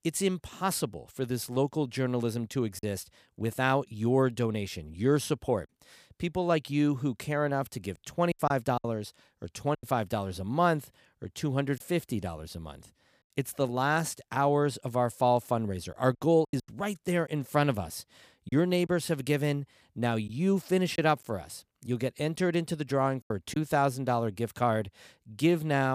It's impossible for this local journalism to exist without your donation, your support. People like you who care enough to give twenty five dollars or twenty five dollars a month or two hundred fifty dollars a month. It's the last hours of our fall fundraiser. Our goal is right there in front of us. Your neighbors have given. Now you finish it up for us. You'll get entered into the drawing for a two thousand dollar gift card. Give